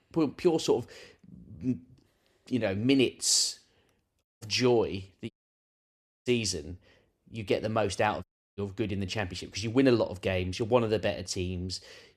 pure, pure sort of you know, minutes of joy that season, you get the most out of you're good in the championship because you win a lot of games. You're one of the better teams.